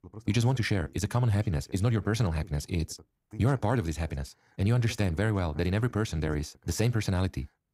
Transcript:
you just want to share. It's a common happiness, it's not your personal happiness, it's. you are a part of this happiness and you understand very well that in every person there is the same personality